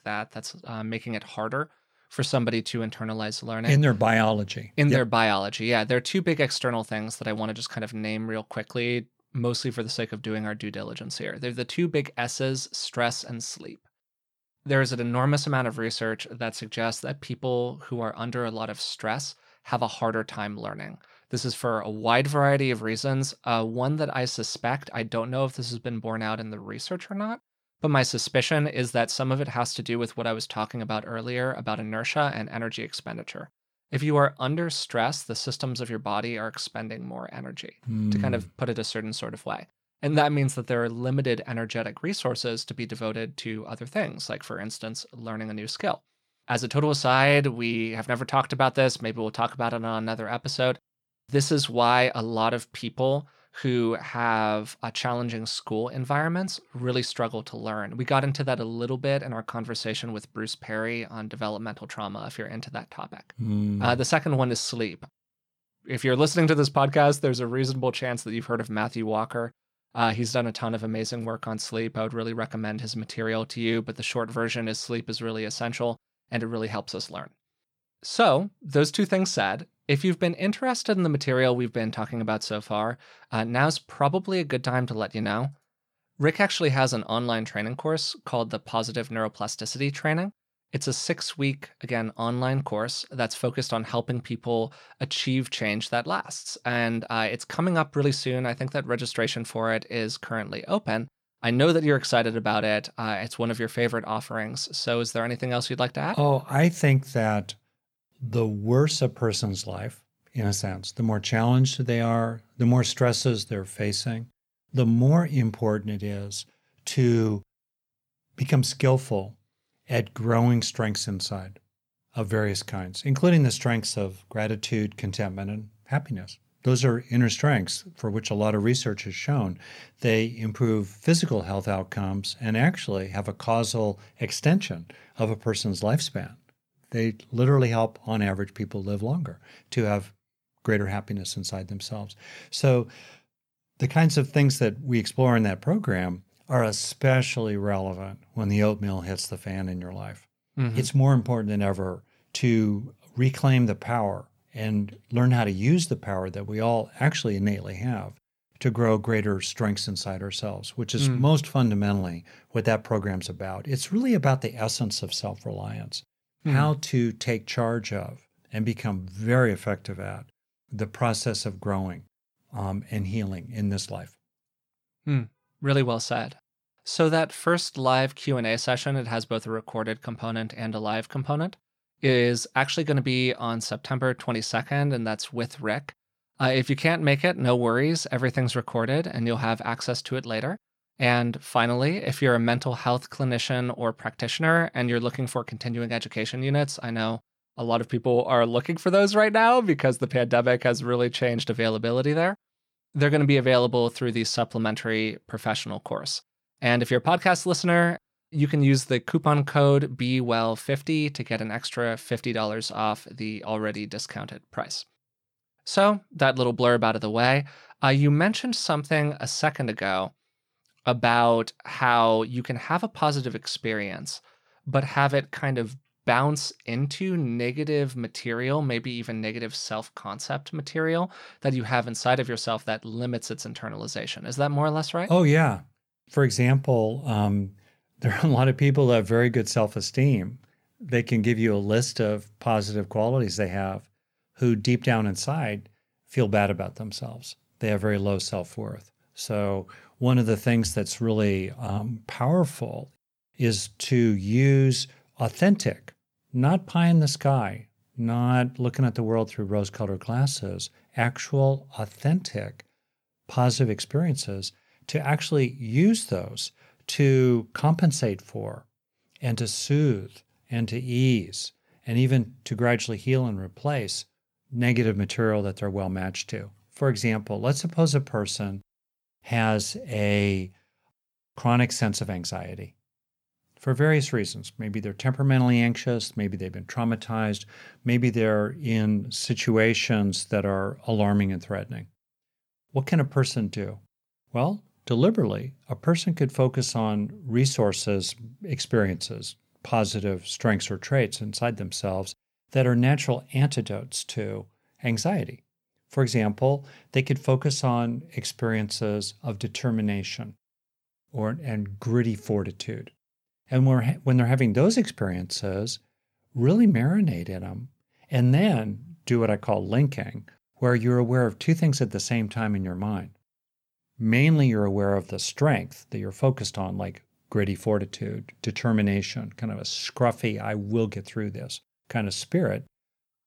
that, that's uh, making it harder for somebody to internalize learning. In their biology. In yep. their biology. Yeah. There are two big external things that I want to just kind of name real quickly mostly for the sake of doing our due diligence here they're the two big s's stress and sleep there is an enormous amount of research that suggests that people who are under a lot of stress have a harder time learning this is for a wide variety of reasons uh, one that i suspect i don't know if this has been borne out in the research or not but my suspicion is that some of it has to do with what i was talking about earlier about inertia and energy expenditure if you are under stress, the systems of your body are expending more energy mm. to kind of put it a certain sort of way. And that means that there are limited energetic resources to be devoted to other things, like, for instance, learning a new skill. As a total aside, we have never talked about this. Maybe we'll talk about it on another episode. This is why a lot of people. Who have a challenging school environments really struggle to learn. We got into that a little bit in our conversation with Bruce Perry on developmental trauma, if you're into that topic. Mm. Uh, the second one is sleep. If you're listening to this podcast, there's a reasonable chance that you've heard of Matthew Walker. Uh, he's done a ton of amazing work on sleep. I would really recommend his material to you, but the short version is sleep is really essential and it really helps us learn. So, those two things said, if you've been interested in the material we've been talking about so far, uh, now's probably a good time to let you know. Rick actually has an online training course called the Positive Neuroplasticity Training. It's a six week, again, online course that's focused on helping people achieve change that lasts. And uh, it's coming up really soon. I think that registration for it is currently open. I know that you're excited about it, uh, it's one of your favorite offerings. So, is there anything else you'd like to add? Oh, I think that. The worse a person's life, in a sense, the more challenged they are, the more stresses they're facing, the more important it is to become skillful at growing strengths inside of various kinds, including the strengths of gratitude, contentment, and happiness. Those are inner strengths for which a lot of research has shown they improve physical health outcomes and actually have a causal extension of a person's lifespan they literally help on average people live longer to have greater happiness inside themselves. So the kinds of things that we explore in that program are especially relevant when the oatmeal hits the fan in your life. Mm-hmm. It's more important than ever to reclaim the power and learn how to use the power that we all actually innately have to grow greater strengths inside ourselves, which is mm. most fundamentally what that program's about. It's really about the essence of self-reliance how mm. to take charge of and become very effective at the process of growing um, and healing in this life mm. really well said so that first live q&a session it has both a recorded component and a live component is actually going to be on september 22nd and that's with rick uh, if you can't make it no worries everything's recorded and you'll have access to it later and finally, if you're a mental health clinician or practitioner and you're looking for continuing education units, I know a lot of people are looking for those right now because the pandemic has really changed availability there. They're going to be available through the supplementary professional course. And if you're a podcast listener, you can use the coupon code BWELL50 to get an extra $50 off the already discounted price. So that little blurb out of the way, uh, you mentioned something a second ago about how you can have a positive experience but have it kind of bounce into negative material maybe even negative self-concept material that you have inside of yourself that limits its internalization is that more or less right oh yeah for example um, there are a lot of people that have very good self-esteem they can give you a list of positive qualities they have who deep down inside feel bad about themselves they have very low self-worth so one of the things that's really um, powerful is to use authentic, not pie in the sky, not looking at the world through rose colored glasses, actual, authentic, positive experiences to actually use those to compensate for and to soothe and to ease and even to gradually heal and replace negative material that they're well matched to. For example, let's suppose a person. Has a chronic sense of anxiety for various reasons. Maybe they're temperamentally anxious, maybe they've been traumatized, maybe they're in situations that are alarming and threatening. What can a person do? Well, deliberately, a person could focus on resources, experiences, positive strengths or traits inside themselves that are natural antidotes to anxiety. For example, they could focus on experiences of determination or, and gritty fortitude. And we're ha- when they're having those experiences, really marinate in them and then do what I call linking, where you're aware of two things at the same time in your mind. Mainly, you're aware of the strength that you're focused on, like gritty fortitude, determination, kind of a scruffy, I will get through this kind of spirit,